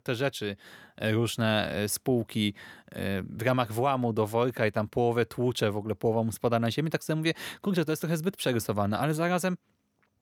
te rzeczy, różne spółki w ramach włamu do wojka i tam połowę tłucze, w ogóle połową spada na ziemi, tak sobie mówię, kurczę, to jest trochę zbyt przerysowane, ale zarazem.